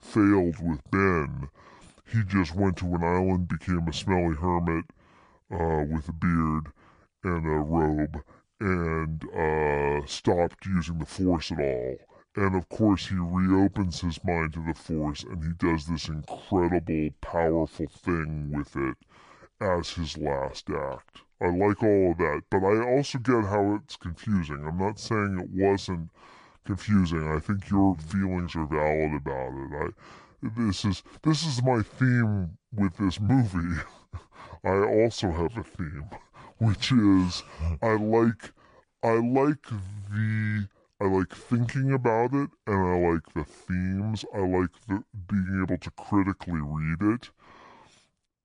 failed with ben he just went to an island became a smelly hermit uh with a beard and a robe, and uh, stopped using the Force at all. And of course, he reopens his mind to the Force, and he does this incredible, powerful thing with it as his last act. I like all of that, but I also get how it's confusing. I'm not saying it wasn't confusing. I think your mm-hmm. feelings are valid about it. I this is this is my theme with this movie. I also have a theme, which is I like I like the I like thinking about it, and I like the themes. I like the, being able to critically read it